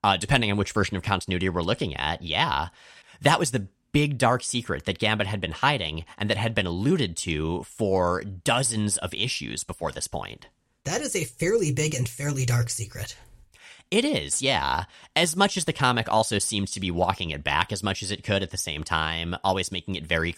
uh, depending on which version of continuity we're looking at yeah that was the big dark secret that gambit had been hiding and that had been alluded to for dozens of issues before this point that is a fairly big and fairly dark secret. It is, yeah. As much as the comic also seems to be walking it back as much as it could at the same time, always making it very